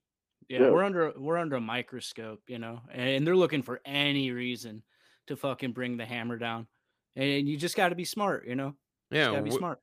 Yeah, yeah. we're under we're under a microscope, you know, and they're looking for any reason to fucking bring the hammer down. And you just got to be smart, you know. You just yeah, be we're, smart.